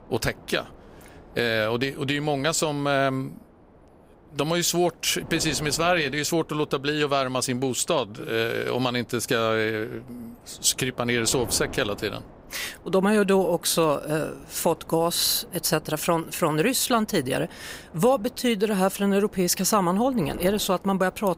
att täcka. Och det, och det är många som, de har ju svårt precis som i Sverige, det är svårt att låta bli att värma sin bostad om man inte ska skrypa ner i sovsäck hela tiden. Och de har ju då också eh, fått gas etc. Från, från Ryssland tidigare. Vad betyder det här för den europeiska sammanhållningen? Är det så att man börjar